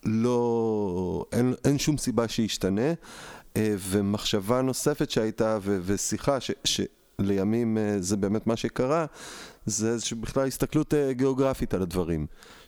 לא, אין, אין שום סיבה שישתנה, ומחשבה נוספת שהייתה, ו, ושיחה שלימים זה באמת מה שקרה, זה איזשהו, בכלל הסתכלות גיאוגרפית על הדברים,